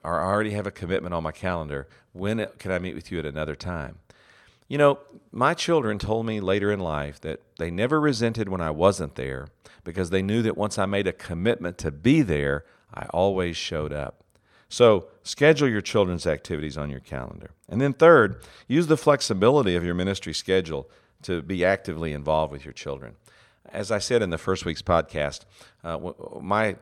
or I already have a commitment on my calendar. When can I meet with you at another time? You know, my children told me later in life that they never resented when I wasn't there because they knew that once I made a commitment to be there, I always showed up. So, schedule your children's activities on your calendar. And then, third, use the flexibility of your ministry schedule to be actively involved with your children. As I said in the first week's podcast, uh, my